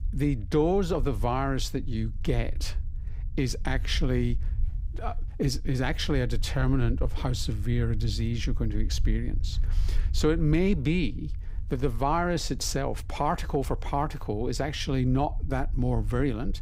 The dose of the virus that you get is actually is is actually a determinant of how severe a disease you're going to experience so it may be that the virus itself particle for particle is actually not that more virulent